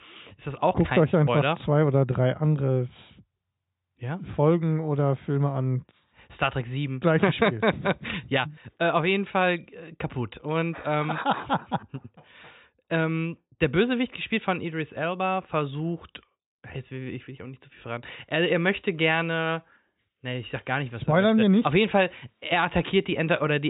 ist das auch Guckt kein euch Spoiler. Zwei oder drei andere ja? Folgen oder Filme an. Star Trek 7. gespielt. ja, äh, auf jeden Fall äh, kaputt. Und ähm, ähm, der Bösewicht gespielt von Idris Elba versucht. ich will ich auch nicht zu so viel verraten. Er, er möchte gerne. Nee, ich sag gar nicht, was Spoilern er wir nicht. Auf jeden Fall, er attackiert die Enterprise oder